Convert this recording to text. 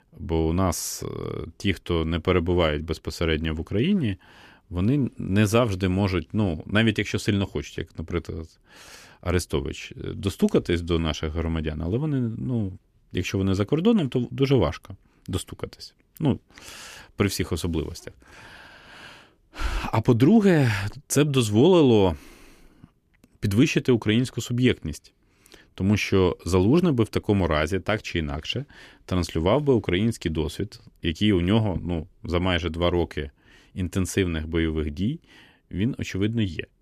Бо у нас ті, хто не перебувають безпосередньо в Україні, вони не завжди можуть, ну, навіть якщо сильно хочуть, як, наприклад Арестович, достукатись до наших громадян, але вони, ну, якщо вони за кордоном, то дуже важко достукатись ну, при всіх особливостях. А по друге, це б дозволило підвищити українську суб'єктність. Тому що Залужний би в такому разі, так чи інакше, транслював би український досвід, який у нього ну за майже два роки інтенсивних бойових дій, він очевидно є.